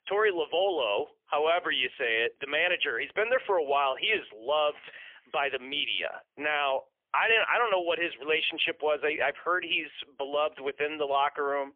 Tori Lavolo, however you say it, the manager he's been there for a while. He is loved by the media now. I didn't. I don't know what his relationship was. I, I've heard he's beloved within the locker room